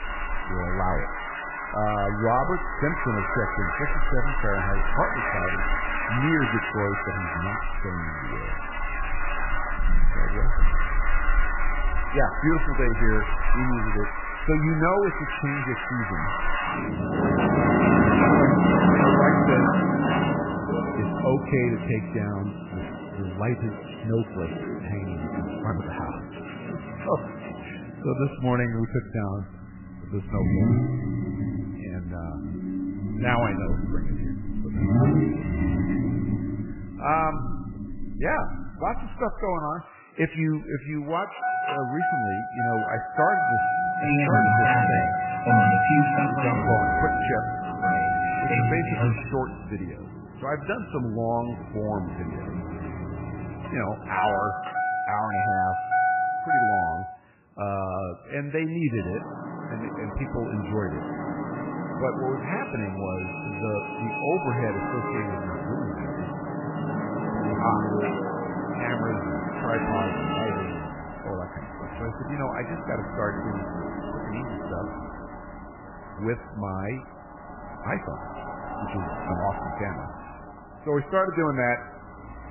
we'll allow it uh, robert simpson has checked in 57 fahrenheit partly cloudy near detroit but he's not saying where well, welcome. Yeah, beautiful day here. We needed it. So you know it's a change of season. when when your wife says it's okay to take down the the lighted snowflakes hanging in the front of the house. so so this morning we took down the snowflakes. And uh now I know spring is here. So that's that's good. Um yeah. Lots of stuff going on. If you if you watched uh, recently, you know I started this I started this thing, which I'm calling Quick Chips, which are basically short videos. So I've done some long form videos, you know, hour, hour and a half, pretty long, uh, and they needed it, and and people enjoyed it. But what was happening was the the overhead associated with doing that is is is pretty high. Cameras and tripods and lighting and all that kind of stuff. So I said, you know, I just got to start doing some quick and easy stuff with my iPhone, which is an awesome camera. So we started doing that.